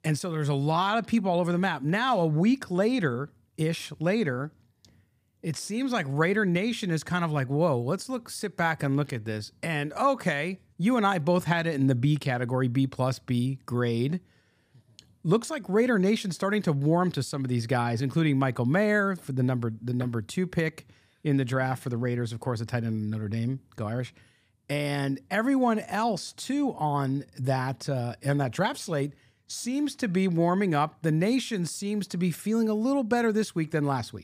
and so there's a lot of people all over the map. Now, a week later, ish later, it seems like Raider Nation is kind of like, whoa, let's look sit back and look at this. And okay, you and I both had it in the B category, B plus B grade. Looks like Raider Nation starting to warm to some of these guys, including Michael Mayer for the number the number two pick in the draft for the Raiders, of course, a tight end in Notre Dame, go Irish. And everyone else, too, on that uh on that draft slate. Seems to be warming up. The nation seems to be feeling a little better this week than last